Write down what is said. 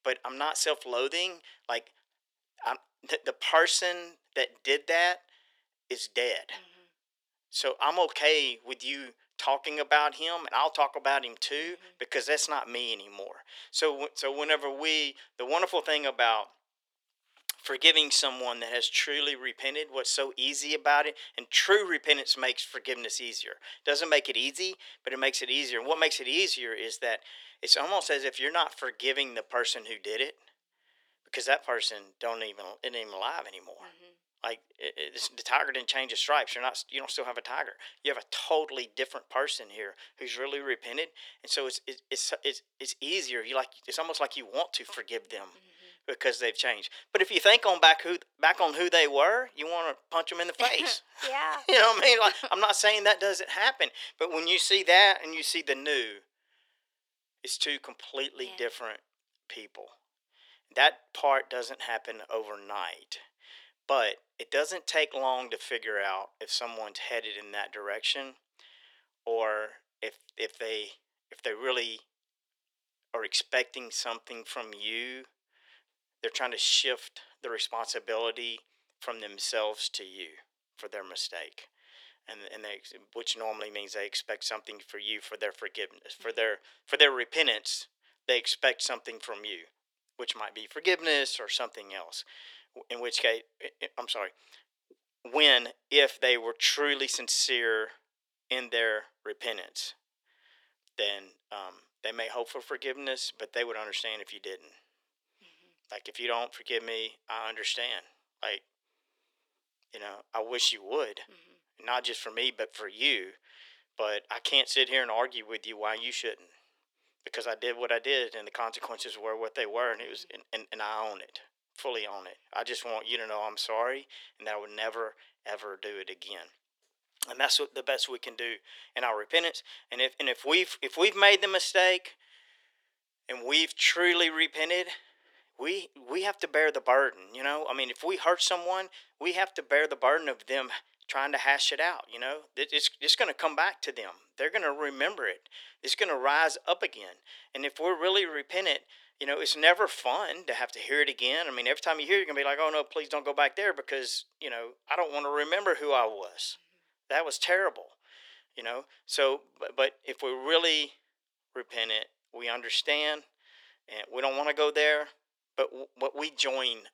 But I'm not self loathing. Like I'm, th- the person that did that. Is dead, mm-hmm. so I'm okay with you talking about him, and I'll talk about him too mm-hmm. because that's not me anymore. So, so whenever we, the wonderful thing about forgiving someone that has truly repented, what's so easy about it? And true repentance makes forgiveness easier. It doesn't make it easy, but it makes it easier. And what makes it easier is that it's almost as if you're not forgiving the person who did it because that person don't even isn't even alive anymore. Mm-hmm. Like the tiger didn't change his stripes. You're not, you don't still have a tiger. You have a totally different person here who's really repented. And so it's, it's, it's, it's easier. You like, it's almost like you want to forgive them Mm -hmm. because they've changed. But if you think on back who, back on who they were, you want to punch them in the face. Yeah. You know what I mean? Like, I'm not saying that doesn't happen. But when you see that and you see the new, it's two completely different people. That part doesn't happen overnight. But, it doesn't take long to figure out if someone's headed in that direction, or if if they if they really are expecting something from you, they're trying to shift the responsibility from themselves to you for their mistake, and and they, which normally means they expect something for you for their forgiveness mm-hmm. for their for their repentance. They expect something from you, which might be forgiveness or something else. In which case, I'm sorry. When, if they were truly sincere in their repentance, then um, they may hope for forgiveness. But they would understand if you didn't. Mm-hmm. Like if you don't forgive me, I understand. Like, you know, I wish you would, mm-hmm. not just for me, but for you. But I can't sit here and argue with you why you shouldn't, because I did what I did, and the consequences were what they were, and mm-hmm. it was, and, and, and I own it. Fully on it. I just want you to know I'm sorry, and that I would never, ever do it again. And that's what the best we can do in our repentance. And if and if we've if we've made the mistake, and we've truly repented, we we have to bear the burden. You know, I mean, if we hurt someone, we have to bear the burden of them trying to hash it out. You know, it's just going to come back to them. They're going to remember it. It's going to rise up again. And if we're really repentant. You know, it's never fun to have to hear it again. I mean, every time you hear it, you're going to be like, oh, no, please don't go back there because, you know, I don't want to remember who I was. Mm-hmm. That was terrible, you know. So, but if we really repent it, we understand and we don't want to go there. But what we join,